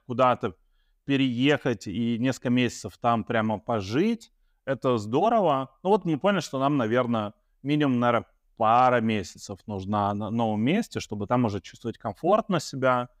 куда-то переехать и несколько месяцев там прямо пожить, это здорово. Но ну, вот мы поняли, что нам, наверное, минимум, наверное, пара месяцев нужна на новом месте, чтобы там уже чувствовать комфортно себя